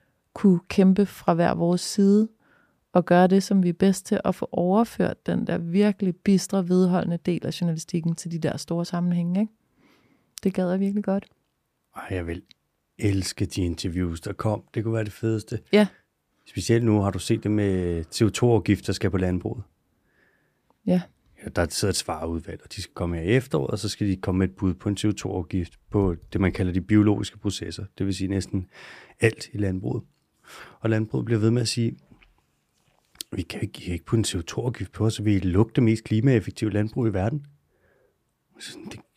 kunne kæmpe fra hver vores side og gøre det, som vi er bedst til at få overført den der virkelig bistre, vedholdende del af journalistikken til de der store sammenhænge. Det gad jeg virkelig godt. Ej, jeg vil elske de interviews, der kom. Det kunne være det fedeste. Ja. Specielt nu har du set det med co 2 gift der skal på landbruget. Ja. ja. Der sidder et svarudvalg, og de skal komme her i efteråret, og så skal de komme med et bud på en CO2-afgift på det, man kalder de biologiske processer. Det vil sige næsten alt i landbruget og landbruget bliver ved med at sige, vi kan ikke, vi ikke putte en CO2-afgift på os, så vi er det mest klimaeffektive landbrug i verden. Det,